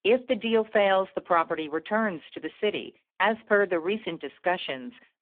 if the deal fails the property returns to the city as per the recent discussions,